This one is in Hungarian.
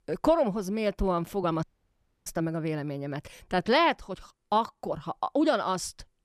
koromhoz méltóan fogalmaztam meg a véleményemet. Tehát lehet, hogy akkor, ha ugyanazt,